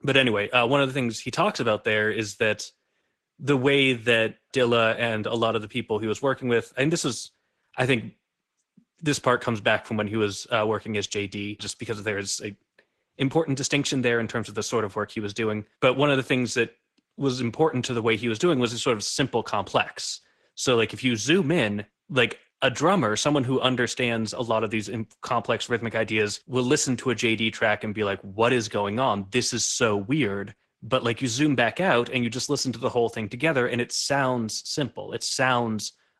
But anyway, uh, one of the things he talks about there is that the way that Dilla and a lot of the people he was working with, and this is, I think this part comes back from when he was uh, working as J d just because there's a important distinction there in terms of the sort of work he was doing. But one of the things that was important to the way he was doing was this sort of simple complex. So, like, if you zoom in, like a drummer, someone who understands a lot of these complex rhythmic ideas, will listen to a JD track and be like, what is going on? This is so weird. But like, you zoom back out and you just listen to the whole thing together, and it sounds simple. It sounds